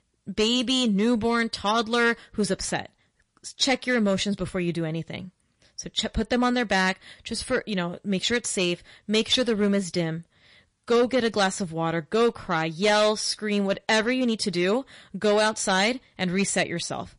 baby, newborn, toddler who's upset. Check your emotions before you do anything. So check, put them on their back just for, you know, make sure it's safe. Make sure the room is dim. Go get a glass of water. Go cry, yell, scream, whatever you need to do. Go outside and reset yourself.